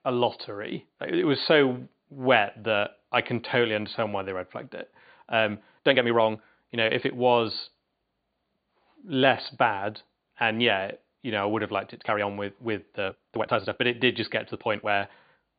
a lottery. It was so wet that I can totally understand why they red flagged it. Um, don't get me wrong, you know, if it was less bad. And yeah, you know, I would have liked it to carry on with, with the the wet tires and stuff, but it did just get to the point where